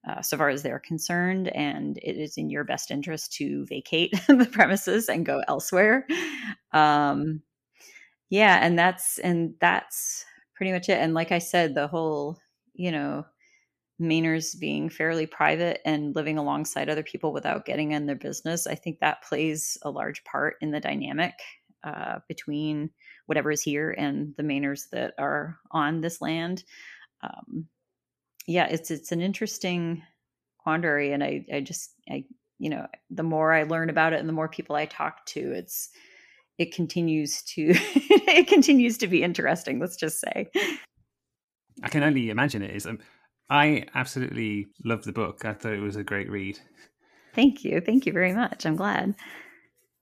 so far as they're concerned and it is in your best interest to vacate the premises and go elsewhere um, yeah and that's and that's Pretty much it and like I said the whole you know mainers being fairly private and living alongside other people without getting in their business I think that plays a large part in the dynamic uh, between whatever is here and the mainers that are on this land. Um, yeah it's it's an interesting quandary and I I just I you know the more I learn about it and the more people I talk to it's it continues to it continues to be interesting let's just say i can only imagine it is i absolutely love the book i thought it was a great read thank you thank you very much i'm glad